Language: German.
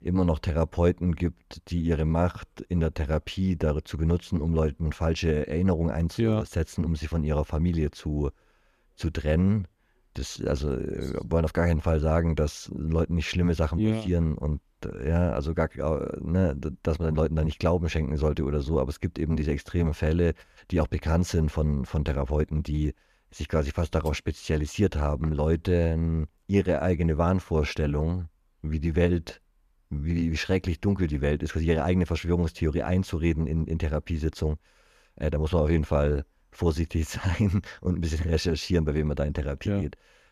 immer noch Therapeuten gibt, die ihre Macht in der Therapie dazu benutzen, um Leuten falsche Erinnerungen einzusetzen, ja. um sie von ihrer Familie zu, zu trennen. Das also, wir wollen auf gar keinen Fall sagen, dass Leuten nicht schlimme Sachen ja. passieren und. Ja, also gar, ne, dass man den Leuten da nicht glauben schenken sollte oder so, aber es gibt eben diese extremen Fälle, die auch bekannt sind von, von Therapeuten, die sich quasi fast darauf spezialisiert haben, Leuten ihre eigene Wahnvorstellung, wie die Welt, wie, wie schrecklich dunkel die Welt ist, quasi also ihre eigene Verschwörungstheorie einzureden in, in Therapiesitzungen. Äh, da muss man auf jeden Fall vorsichtig sein und ein bisschen recherchieren, bei wem man da in Therapie ja. geht.